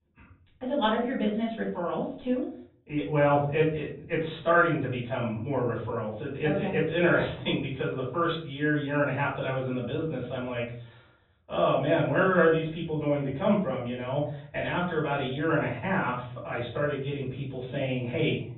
is a lot of your business referrals too? Well, it, it it's starting to become more referrals. It, okay. it, it's interesting because the first year, year and a half that I was in the business, I'm like, oh man, where are these people going to come from? You know? And after about a year and a half, I started getting people saying, hey,